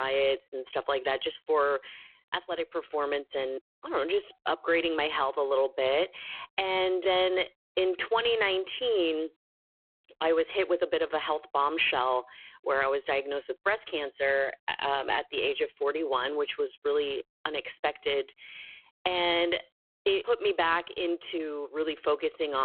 and stuff like that, just for athletic performance and I don't know, just upgrading my health a little bit. And then in 2019, I was hit with a bit of a health bombshell where I was diagnosed with breast cancer um, at the age of 41, which was really unexpected. And it put me back into really focusing